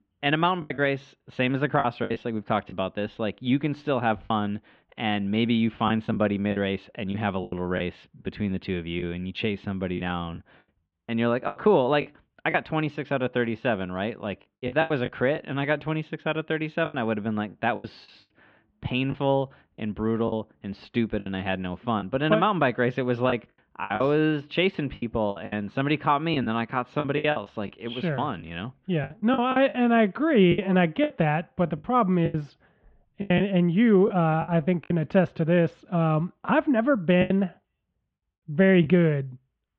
and a mountain bike race, same as a cross race. Like we've talked about this. Like you can still have fun and maybe you find somebody mid race and you have a little race between the two of you and you chase somebody down and you're like, oh cool, like. I got twenty six out of thirty seven. Right, like if that was a crit and I got twenty six out of thirty seven, I would have been like, that was painful and brutal and stupid, and I had no fun. But in but a mountain bike race, it was like I was chasing people, and somebody caught me, and then I caught somebody else. Like it was sure. fun, you know? Yeah. No, I and I agree, and I get that. But the problem is, and and you, uh, I think, can attest to this. Um, I've never been very good